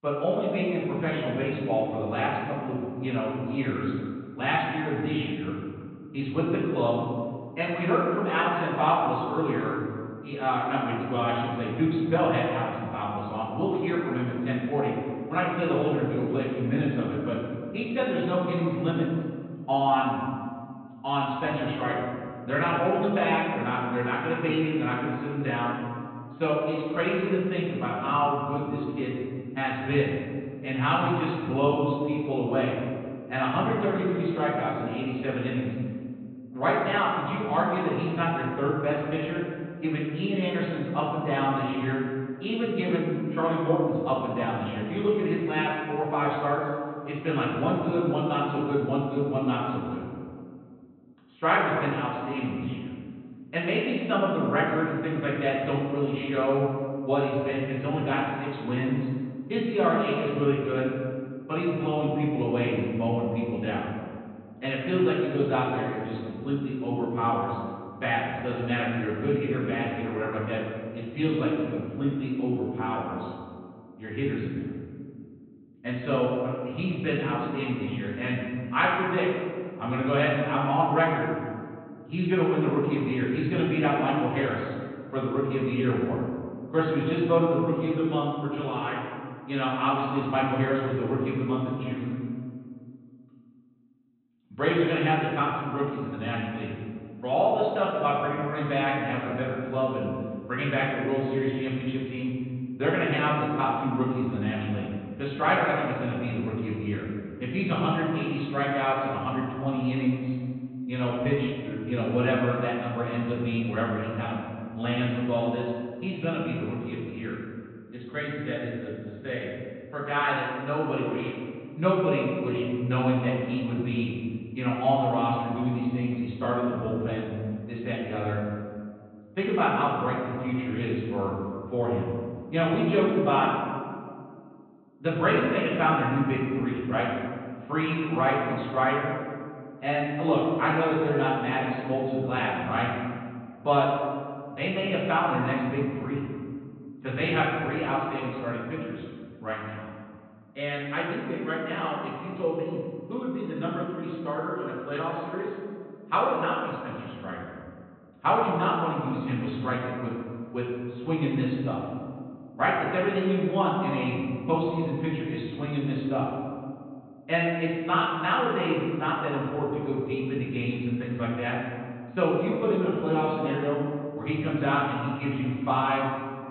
but only being in professional baseball for the last couple of, you know, years, last year and this year he's with the club. and we heard from alex anthopoulos earlier. He, uh, not we, well, i should say dukes and bell had alex anthopoulos on. we'll hear from him at 10.40. we're not going to play the whole interview. we'll play a few minutes of it. but he said there's no innings limits on, on spencer Strider. they're not holding him back. they're not, they're not going to baby him. they're not going to sit him down. so it's crazy to think about how good this kid has been and how he just blows people away. and 133 strikeouts in 87 innings. Right now, could you argue that he's not your third best pitcher given Ian Anderson's up and down this year, even given Charlie Morton's up and down this year? If you look at his last four or five starts, it's been like one good, one not so good, one good, one not so good. Strider's been outstanding this year. And maybe some of the record and things like that don't really show what he's been because he's only got six wins. His ERA is really good, but he's blowing people away and he's mowing people down. And it feels like he goes out there and just completely overpowers batters. Doesn't matter if you're a good hitter, bad hitter, whatever like that. It feels like he completely overpowers your hitters in there. And so he's been outstanding this year. And I predict, I'm going to go ahead and I'm on record. He's going to win the Rookie of the Year. He's going to beat out Michael Harris for the Rookie of the Year award. Of course, he was just voted the Rookie of the Month for July. You know, obviously, as Michael Harris was the Rookie of the Month in June. Braves are going to have the top two rookies in the National League. For all this stuff about bringing everybody back and having a veteran club and bringing back their World Series championship team, they're going to have the top two rookies in the National League. Because Strider, I think, is going to be the Rookie of the Year. If he's 180 strikeouts and 120 innings, you know, pitched, or, you know, whatever that number ends up being, wherever he kind of lands with all of this, he's going to be the Rookie of the Year. As crazy as that is to, to say, for a guy that nobody was, nobody was knowing that he would be. You know, on the roster, doing these things, he started in the bullpen. This, that, and the other. Think about how bright the future is for for him. You know, we joked about the Braves may have found their new big three, right? Freed, Wright, and Strider. And look, I know that they're not Maddox, Smoltz, and Glavin, right? But they may have found their next big three because they have three outstanding starting pitchers right now. And I do think right now, if you told me. Who would be the number three starter in a playoff series? How would it not be Spencer Strider? How would you not want to use him with, and with with swing and miss stuff? Right? That's everything you want in a postseason pitcher is swing and miss stuff. And it's not nowadays it's not that important to go deep into games and things like that. So if you put him in a playoff scenario where he comes out and he gives you five,